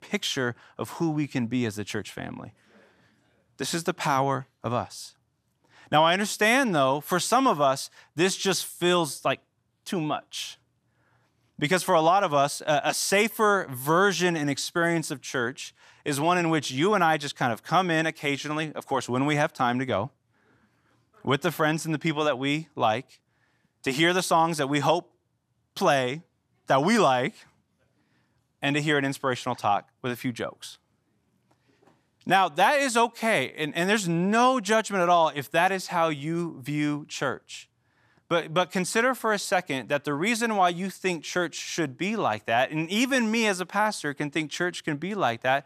picture of who we can be as a church family this is the power of us now, I understand, though, for some of us, this just feels like too much. Because for a lot of us, a safer version and experience of church is one in which you and I just kind of come in occasionally, of course, when we have time to go, with the friends and the people that we like, to hear the songs that we hope play that we like, and to hear an inspirational talk with a few jokes. Now, that is okay, and, and there's no judgment at all if that is how you view church. But, but consider for a second that the reason why you think church should be like that, and even me as a pastor can think church can be like that,